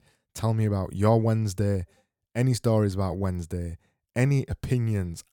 Tell me about your Wednesday, any stories about Wednesday, any opinions